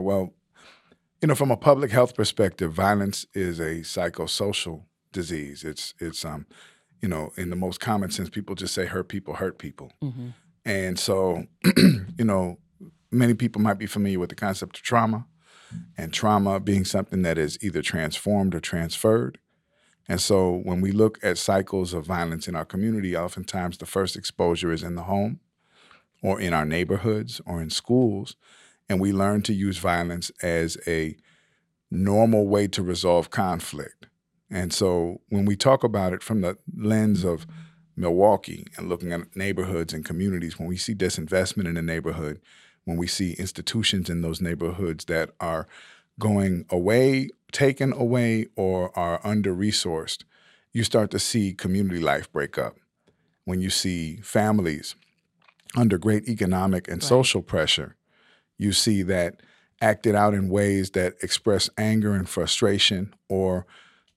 Well, you know, from a public health perspective, violence is a psychosocial disease it's it's um you know in the most common sense people just say hurt people hurt people mm-hmm. and so you know many people might be familiar with the concept of trauma and trauma being something that is either transformed or transferred and so when we look at cycles of violence in our community oftentimes the first exposure is in the home or in our neighborhoods or in schools and we learn to use violence as a normal way to resolve conflict and so, when we talk about it from the lens of Milwaukee and looking at neighborhoods and communities, when we see disinvestment in a neighborhood, when we see institutions in those neighborhoods that are going away, taken away, or are under resourced, you start to see community life break up. When you see families under great economic and right. social pressure, you see that acted out in ways that express anger and frustration or